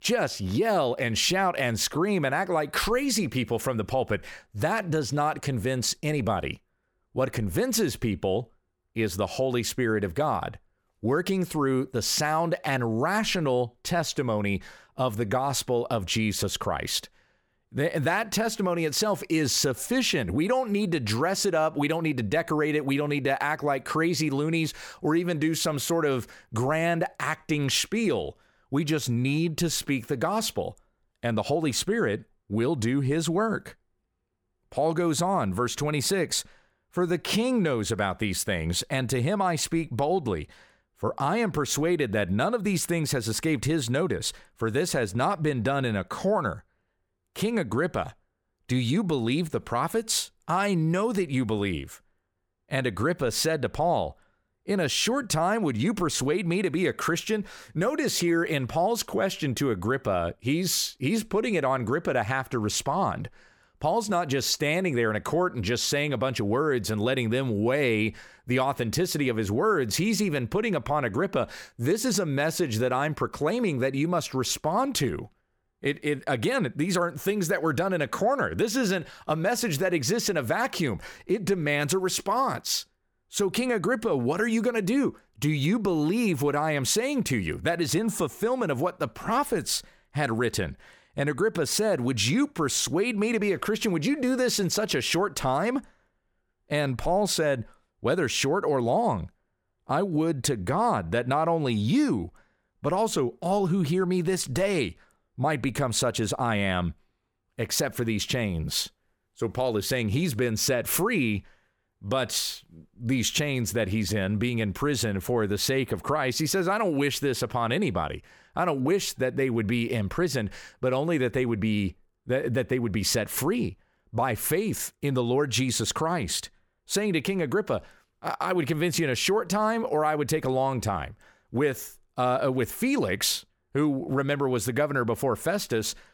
just yell and shout and scream and act like crazy people from the pulpit. That does not convince anybody. What convinces people is the Holy Spirit of God working through the sound and rational testimony of the gospel of Jesus Christ. That testimony itself is sufficient. We don't need to dress it up. We don't need to decorate it. We don't need to act like crazy loonies or even do some sort of grand acting spiel. We just need to speak the gospel, and the Holy Spirit will do his work. Paul goes on, verse 26, for the king knows about these things, and to him I speak boldly. For I am persuaded that none of these things has escaped his notice, for this has not been done in a corner. King Agrippa, do you believe the prophets? I know that you believe. And Agrippa said to Paul, In a short time, would you persuade me to be a Christian? Notice here in Paul's question to Agrippa, he's, he's putting it on Agrippa to have to respond. Paul's not just standing there in a court and just saying a bunch of words and letting them weigh the authenticity of his words. He's even putting upon Agrippa, This is a message that I'm proclaiming that you must respond to. It, it again these aren't things that were done in a corner this isn't a message that exists in a vacuum it demands a response so king agrippa what are you going to do do you believe what i am saying to you that is in fulfillment of what the prophets had written. and agrippa said would you persuade me to be a christian would you do this in such a short time and paul said whether short or long i would to god that not only you but also all who hear me this day might become such as i am except for these chains so paul is saying he's been set free but these chains that he's in being in prison for the sake of christ he says i don't wish this upon anybody i don't wish that they would be imprisoned but only that they would be that, that they would be set free by faith in the lord jesus christ saying to king agrippa i would convince you in a short time or i would take a long time with uh with felix. Who, remember, was the governor before Festus?